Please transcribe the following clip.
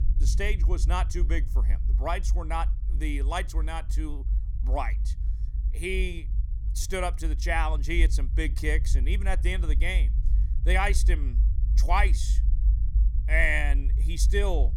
the stage was not too big for him. The brights were not the lights were not too bright. He stood up to the challenge he had some big kicks and even at the end of the game they iced him twice and he still